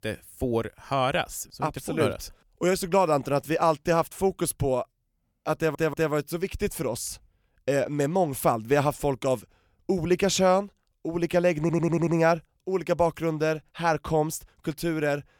får höras. Som Absolut. Och jag är så glad Anton, att vi alltid haft fokus på att det har varit så viktigt för oss eh, med mångfald, vi har haft folk av olika kön, olika läggningar, olika bakgrunder, härkomst, kulturer